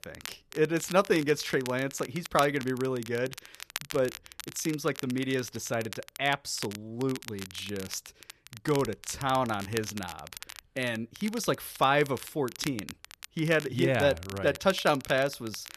think. It, it's nothing against Trey Lance like he's probably gonna be really good, but it seems like the media has decided to absolutely just. Go to town on his knob, and he was like five of fourteen. He had he yeah, had that, right. that touchdown pass was